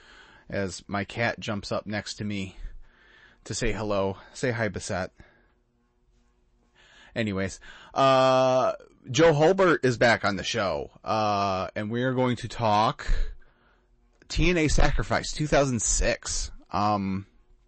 As my cat jumps up next to me to say hello, say hi, Bissette. Anyways, uh, Joe Holbert is back on the show, uh, and we are going to talk TNA Sacrifice 2006. Um